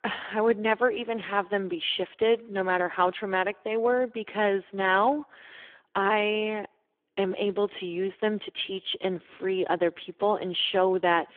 i would never even have them be shifted no matter how traumatic they were because now i am able to use them to teach and free other people and show that